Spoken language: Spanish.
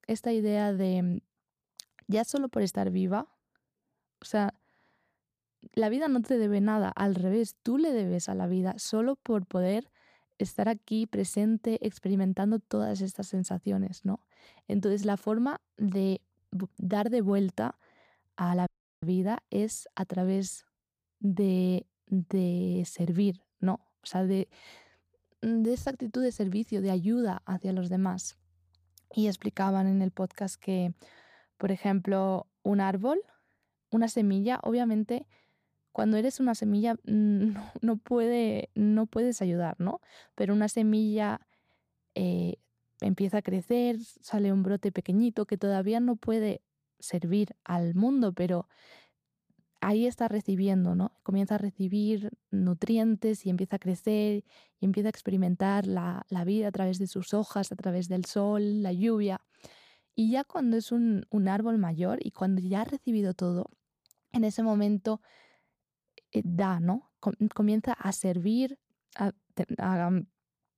esta idea de, ya solo por estar viva, o sea, la vida no te debe nada, al revés, tú le debes a la vida solo por poder estar aquí presente experimentando todas estas sensaciones, ¿no? Entonces, la forma de dar de vuelta a la vida es a través de de servir, ¿no? O sea, de de esa actitud de servicio, de ayuda hacia los demás. Y explicaban en el podcast que, por ejemplo, un árbol, una semilla, obviamente cuando eres una semilla no, no, puede, no puedes ayudar, ¿no? Pero una semilla eh, empieza a crecer, sale un brote pequeñito que todavía no puede servir al mundo, pero ahí está recibiendo, ¿no? Comienza a recibir nutrientes y empieza a crecer y empieza a experimentar la, la vida a través de sus hojas, a través del sol, la lluvia. Y ya cuando es un, un árbol mayor y cuando ya ha recibido todo, en ese momento da, ¿no? Comienza a servir, a,